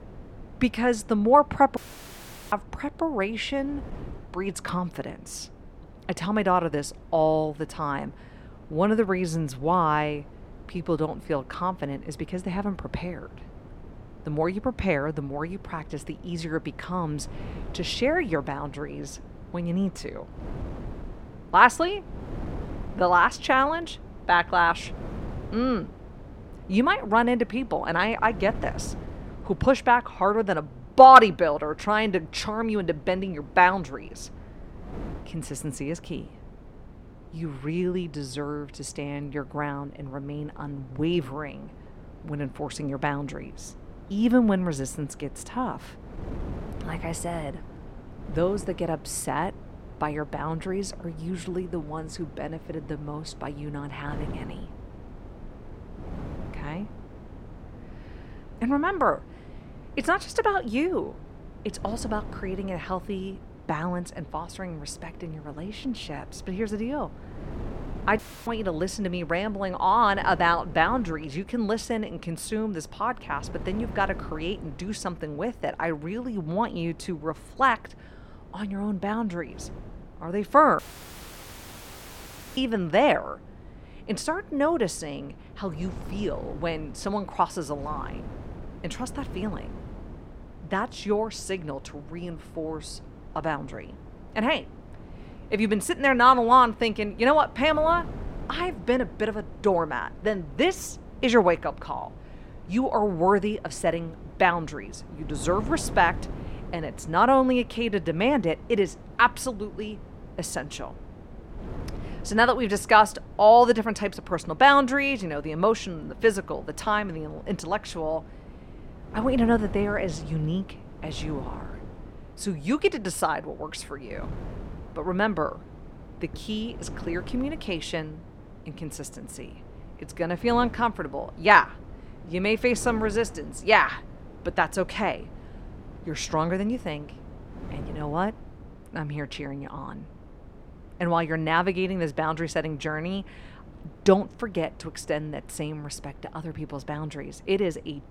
Because the more preparation have, preparation breeds confidence. I tell my daughter this all the time. One of the reasons why people don't feel confident is because they haven't prepared the more you prepare the more you practice the easier it becomes to share your boundaries when you need to lastly the last challenge backlash mm. you might run into people and i i get this who push back harder than a bodybuilder trying to charm you into bending your boundaries consistency is key you really deserve to stand your ground and remain unwavering when enforcing your boundaries, even when resistance gets tough. Like I said, those that get upset by your boundaries are usually the ones who benefited the most by you not having any. Okay? And remember, it's not just about you, it's also about creating a healthy, Balance and fostering respect in your relationships. But here's the deal. I just want you to listen to me rambling on about boundaries. You can listen and consume this podcast, but then you've got to create and do something with it. I really want you to reflect on your own boundaries. Are they firm? they even there? And start noticing how you feel when someone crosses a line and trust that feeling. That's your signal to reinforce a boundary and hey if you've been sitting there non-along thinking you know what pamela i've been a bit of a doormat then this is your wake-up call you are worthy of setting boundaries you deserve respect and it's not only okay to demand it it is absolutely essential so now that we've discussed all the different types of personal boundaries you know the emotional the physical the time and the intellectual i want you to know that they are as unique as you are so, you get to decide what works for you. But remember, the key is clear communication and consistency. It's gonna feel uncomfortable. Yeah, you may face some resistance. Yeah, but that's okay. You're stronger than you think. And you know what? I'm here cheering you on. And while you're navigating this boundary setting journey, don't forget to extend that same respect to other people's boundaries. It is a